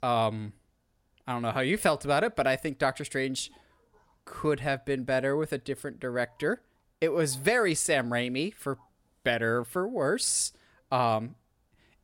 Um I don't know how you felt about it, but I think Doctor Strange could have been better with a different director. It was very Sam Raimi for better or for worse. Um